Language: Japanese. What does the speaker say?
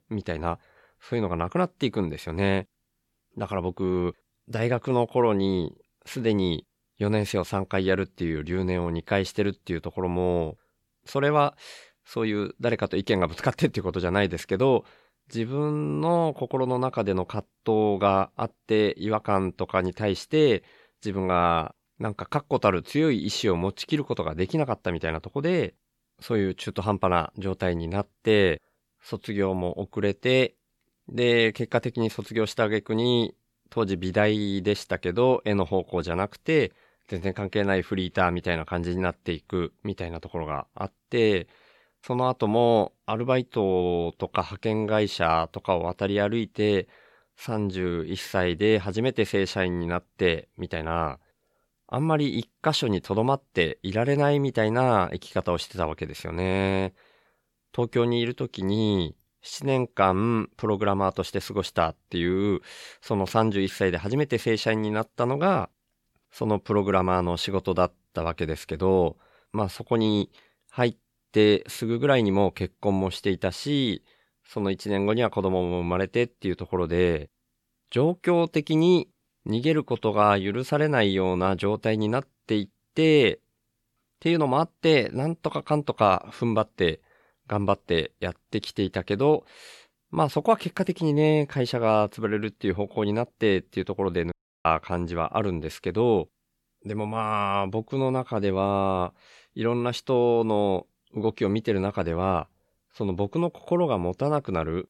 みたいなそういうのがなくなっていくんですよねだから僕大学の頃にすでに4年生を3回やるっていう留年を2回してるっていうところもそれはそういう誰かと意見がぶつかってっていうことじゃないですけど自分の心の中での葛藤があって、違和感とかに対して、自分がなんか確固たる強い意志を持ち切ることができなかったみたいなところで、そういう中途半端な状態になって、卒業も遅れて、で、結果的に卒業した逆に、当時美大でしたけど、絵の方向じゃなくて、全然関係ないフリーターみたいな感じになっていくみたいなところがあって、その後もアルバイトとか派遣会社とかを渡り歩いて31歳で初めて正社員になってみたいなあんまり一箇所に留まっていられないみたいな生き方をしてたわけですよね東京にいる時に7年間プログラマーとして過ごしたっていうその31歳で初めて正社員になったのがそのプログラマーの仕事だったわけですけどまあそこに入ってで、すぐぐらいにも結婚もしていたし、その一年後には子供も生まれてっていうところで、状況的に逃げることが許されないような状態になっていって、っていうのもあって、なんとかかんとか踏ん張って、頑張ってやってきていたけど、まあそこは結果的にね、会社が潰れるっていう方向になってっていうところで抜感じはあるんですけど、でもまあ僕の中では、いろんな人の動きを見てる中では、その僕の心が持たなくなる